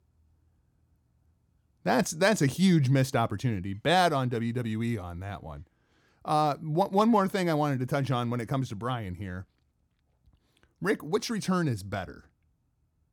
That's that's a huge missed opportunity. Bad on WWE on that one. Uh, one one more thing I wanted to touch on when it comes to Brian here, Rick. Which return is better,